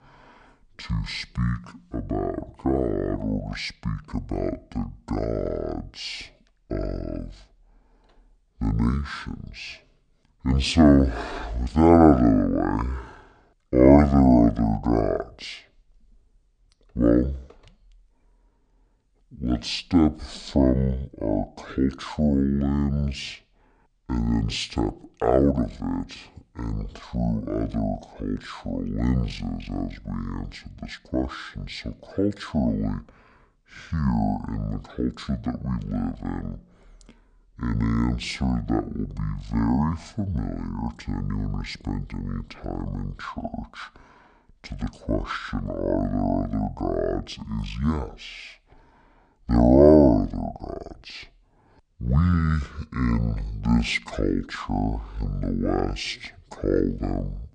to speak about God or to speak about the gods of the nations. And so, with that out of the way, are there other gods? Well, let's step from our cultural lens and then step out of it and through other cultural lenses as we answer this question. So, culturally, here in the culture that we live in, an answer that will be very familiar to anyone who spent any time in church to the question, Are there other gods? is yes. There are other gods. We in this culture, in the West, call them